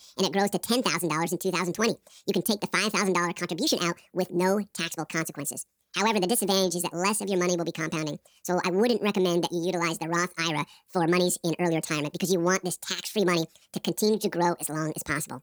and it grows to $10,000 in 2020. You can take the $5,000 contribution out with no taxable consequences. However, the disadvantage is that less of your money will be compounding. So I wouldn't recommend that you utilize the Roth IRA. For monies in early retirement, because you want this tax free money to continue to grow as long as possible.